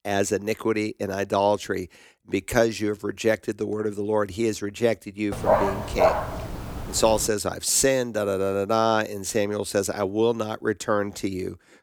as iniquity and idolatry. Because you have rejected the word of the Lord, he has rejected you from being king. And Saul says, I've sinned, da da da da da. And Samuel says, I will not return to you.